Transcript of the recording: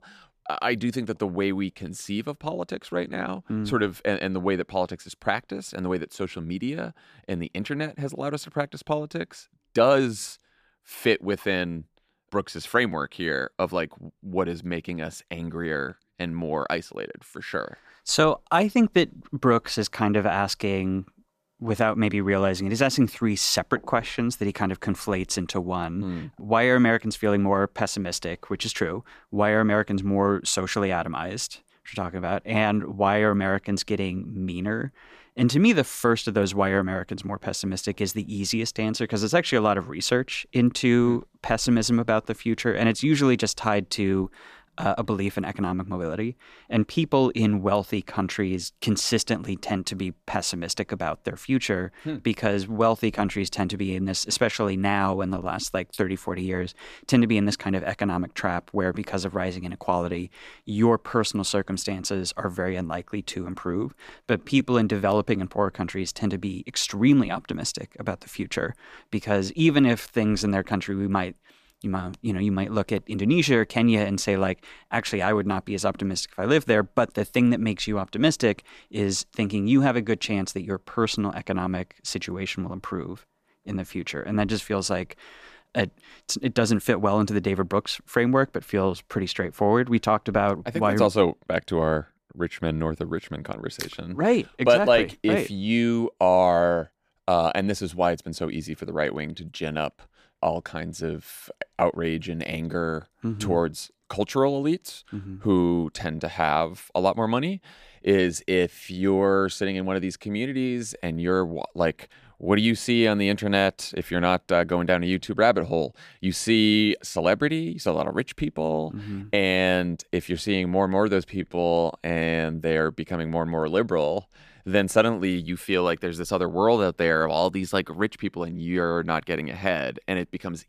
I do think that the way we conceive of politics right now, mm. sort of, and, and the way that politics is practiced, and the way that social media and the internet has allowed us to practice politics, does fit within Brooks' framework here of like what is making us angrier and more isolated, for sure. So I think that Brooks is kind of asking. Without maybe realizing it, he's asking three separate questions that he kind of conflates into one. Mm. Why are Americans feeling more pessimistic, which is true? Why are Americans more socially atomized, which we're talking about? And why are Americans getting meaner? And to me, the first of those, why are Americans more pessimistic, is the easiest answer because there's actually a lot of research into mm. pessimism about the future, and it's usually just tied to uh, a belief in economic mobility. And people in wealthy countries consistently tend to be pessimistic about their future hmm. because wealthy countries tend to be in this, especially now in the last like 30, 40 years, tend to be in this kind of economic trap where because of rising inequality, your personal circumstances are very unlikely to improve. But people in developing and poorer countries tend to be extremely optimistic about the future because even if things in their country we might you, might, you know, you might look at Indonesia or Kenya and say like, actually, I would not be as optimistic if I lived there. But the thing that makes you optimistic is thinking you have a good chance that your personal economic situation will improve in the future. And that just feels like a, it's, it doesn't fit well into the David Brooks framework, but feels pretty straightforward. We talked about- I think why that's re- also back to our Richmond, North of Richmond conversation. Right, exactly. But like, right. if you are, uh, and this is why it's been so easy for the right wing to gin up all kinds of outrage and anger mm-hmm. towards cultural elites mm-hmm. who tend to have a lot more money is if you're sitting in one of these communities and you're like, what do you see on the internet if you're not uh, going down a YouTube rabbit hole? You see celebrities, you see a lot of rich people. Mm-hmm. And if you're seeing more and more of those people and they're becoming more and more liberal then suddenly you feel like there's this other world out there of all these like rich people and you're not getting ahead and it becomes